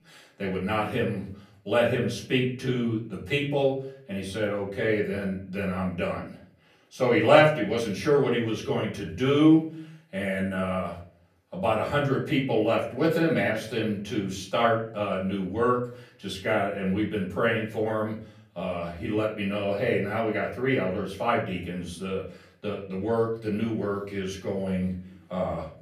They would not him let him speak to the people." And he said, "Okay, then, then, I'm done." So he left. He wasn't sure what he was going to do. And uh, about hundred people left with him, asked him to start uh, new work. Just got, and we've been praying for him. Uh, he let me know, "Hey, now we got three elders, five deacons. The, the, the work, the new work, is going uh,